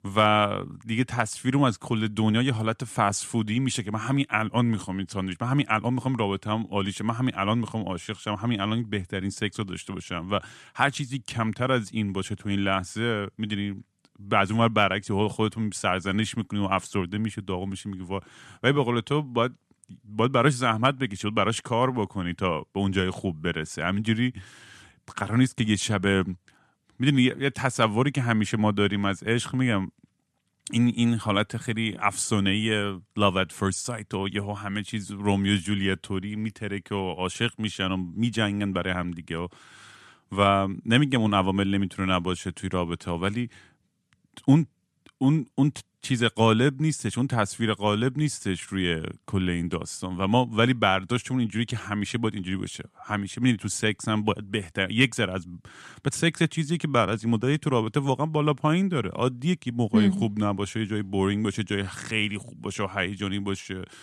و دیگه تصویرم از کل دنیا یه حالت فسفودی میشه که من همین الان میخوام این ساندویچ من همین الان میخوام رابطه هم عالی شه من همین الان میخوام عاشق شم همین الان بهترین سکس رو داشته باشم و هر چیزی کمتر از این باشه تو این لحظه میدونیم بعضی اون برعکسی خودتون سرزنش میکنی و افسرده میشه داغ میشه میگی و و به قول تو باید, باید, باید براش زحمت بکشی باید براش کار بکنی تا به اون جای خوب برسه همینجوری قرار نیست که شب یه تصوری که همیشه ما داریم از عشق میگم این این حالت خیلی افسونه ای لاو ات سایت و یه همه چیز رومیو جولیت توری میتره که عاشق میشن و میجنگن برای هم دیگه و, و نمیگم اون عوامل نمیتونه نباشه توی رابطه ها ولی اون اون اون ت... چیز قالب نیستش اون تصویر قالب نیستش روی کل این داستان و ما ولی برداشتمون اینجوری که همیشه باید اینجوری باشه همیشه ببینید تو سکس هم باید بهتر یک ذره از به سکس چیزی که بعد از این تو رابطه واقعا بالا پایین داره عادی که موقعی خوب نباشه جای بورینگ باشه جای خیلی خوب باشه هیجانی باشه